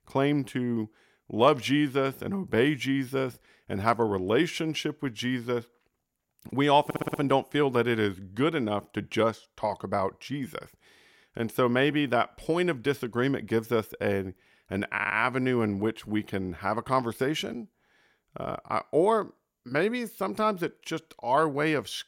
claim to love Jesus and obey Jesus and have a relationship with Jesus we often don't feel that it is good enough to just talk about Jesus. And so maybe that point of disagreement gives us a, an avenue in which we can have a conversation. Uh, or maybe sometimes it's just our way of